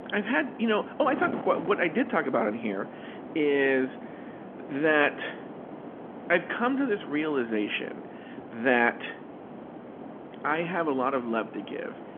I've had you know oh I talked what, what I did talk about in here is that. I've come to this realization that I have a lot of love to give,